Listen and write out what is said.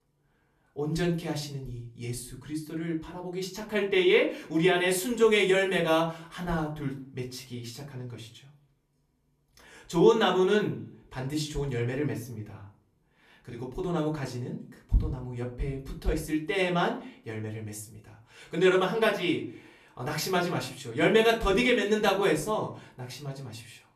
온전케 하시는 이 예수 그리스도를 바라보기 시작할 때에 우리 안에 순종의 열매가 하나 둘 맺히기 시작하는 것이죠. 좋은 나무는 반드시 좋은 열매를 맺습니다. 그리고 포도나무 가지는 그 포도나무 옆에 붙어있을 때에만 열매를 맺습니다 그런데 여러분 한 가지 낙심하지 마십시오 열매가 더디게 맺는다고 해서 낙심하지 마십시오